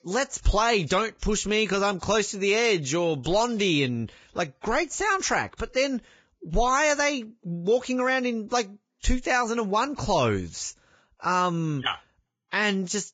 Let's play. Don't push me because I'm close to the edge. Or Blondie and like great soundtrack. But then why are they walking around in like 2001 clothes um, yeah. and just